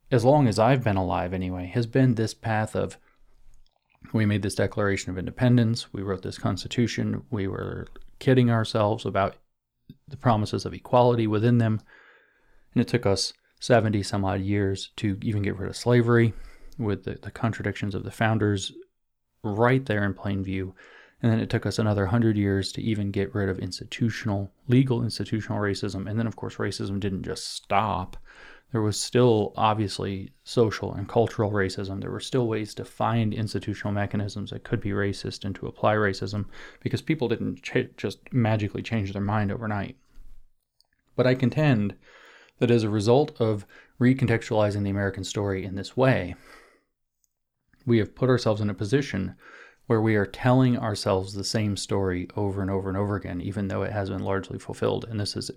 as long as i've been alive anyway has been this path of we made this Declaration of Independence. We wrote this Constitution. We were kidding ourselves about the promises of equality within them. And it took us 70 some odd years to even get rid of slavery with the, the contradictions of the founders right there in plain view. And then it took us another hundred years to even get rid of institutional, legal institutional racism. And then, of course, racism didn't just stop. There was still, obviously, social and cultural racism. There were still ways to find institutional mechanisms that could be racist and to apply racism because people didn't cha- just magically change their mind overnight. But I contend that as a result of recontextualizing the American story in this way, we have put ourselves in a position. Where we are telling ourselves the same story over and over and over again, even though it has been largely fulfilled, and this has